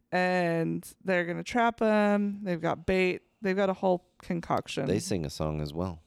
and they're going to trap him. They've got bait, they've got a whole concoction. They sing a song as well.